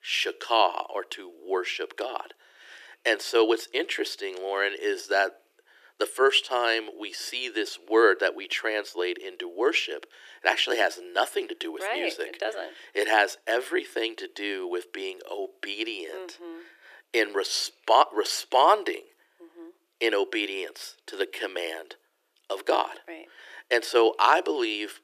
shaka or to worship God and so what's interesting Lauren is that the first time we see this word that we translate into worship it actually has nothing to do with right, music it doesn't it has everything to do with being obedient mm-hmm. in respo- responding mm-hmm. in obedience to the command of of God. Right. And so I believe